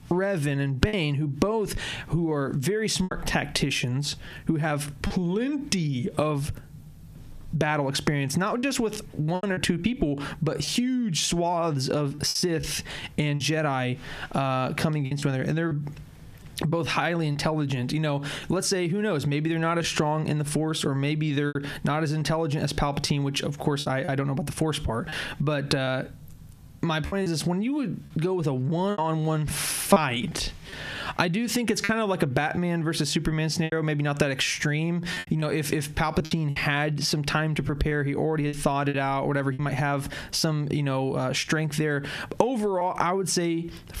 revan and bane who both who are very smart tacticians who have plenty of battle experience not just with one or two people but huge swaths of sith and Jedi uh, coming against one another. And they're both highly intelligent. You know, let's say, who knows? Maybe they're not as strong in the Force, or maybe they're not as intelligent as Palpatine, which, of course, I, I don't know about the Force part. But uh, my point is this when you would go with a one on one fight. I do think it's kind of like a Batman versus Superman scenario. Maybe not that extreme. You know, if if Palpatine had some time to prepare, he already had thought it out. Whatever he might have some, you know, uh, strength there. Overall, I would say